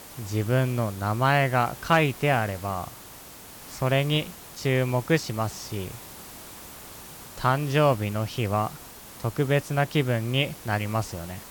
自分の名前が書いてあれば、それに注目しますし、誕生日の日は、特別な気分になりますよね